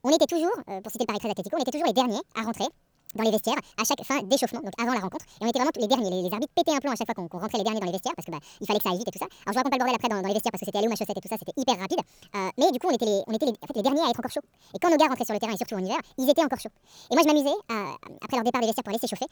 On était toujours, euh, pour citer le pari 13 Atletico, on était toujours les derniers à rentrer. Dans les vestiaires à chaque fin d'échauffement, donc avant la rencontre, et on était vraiment tous les derniers. Les, les arbitres pétaient un plomb à chaque fois qu'on, qu'on rentrait les derniers dans les vestiaires parce que bah il fallait que ça aille vite et tout ça. Alors je vous raconte pas le bordel après dans, dans les vestiaires parce que c'était aller où ma chaussette et tout ça, c'était hyper rapide. Euh, mais du coup on était les, on était les, en fait les derniers à être encore chauds. Et quand nos gars rentraient sur le terrain et surtout en hiver, ils étaient encore chauds. Et moi, je m'amusais, à, après leur départ des vestiaires pour aller s'échauffer,